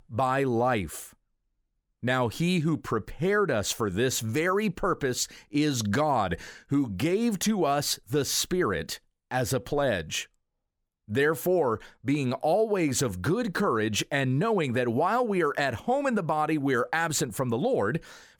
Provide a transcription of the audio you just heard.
by life. Now, he who prepared us for this very purpose is God, who gave to us the Spirit as a pledge. Therefore, being always of good courage and knowing that while we are at home in the body, we are absent from the Lord,